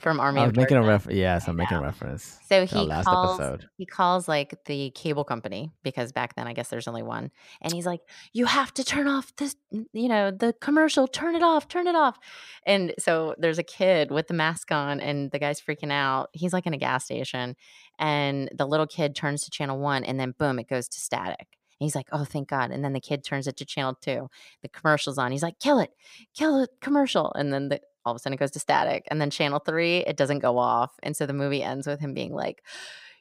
from army I was of making ref- yes, i'm making a ref- yeah i'm making a reference so he calls, he calls like the cable company because back then i guess there's only one and he's like you have to turn off this you know the commercial turn it off turn it off and so there's a kid with the mask on and the guy's freaking out he's like in a gas station and the little kid turns to channel one and then boom it goes to static and he's like oh thank god and then the kid turns it to channel two the commercial's on he's like kill it kill it commercial and then the, all of a sudden it goes to static and then channel three it doesn't go off and so the movie ends with him being like